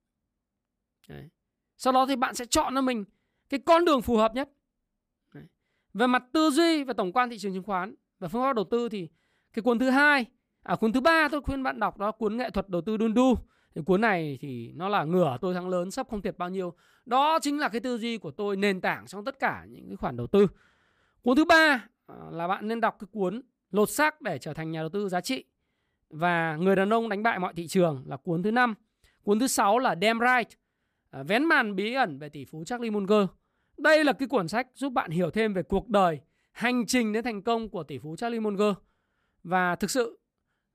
Đấy. Sau đó thì bạn sẽ chọn cho mình cái con đường phù hợp nhất về mặt tư duy và tổng quan thị trường chứng khoán và phương pháp đầu tư thì cái cuốn thứ hai à cuốn thứ ba tôi khuyên bạn đọc đó cuốn nghệ thuật đầu tư đun đu thì cuốn này thì nó là ngửa tôi thắng lớn sắp không thiệt bao nhiêu đó chính là cái tư duy của tôi nền tảng trong tất cả những cái khoản đầu tư cuốn thứ ba à, là bạn nên đọc cái cuốn lột xác để trở thành nhà đầu tư giá trị và người đàn ông đánh bại mọi thị trường là cuốn thứ năm cuốn thứ sáu là damn right à, vén màn bí ẩn về tỷ phú charlie munger đây là cái cuốn sách giúp bạn hiểu thêm về cuộc đời hành trình đến thành công của tỷ phú charlie munger và thực sự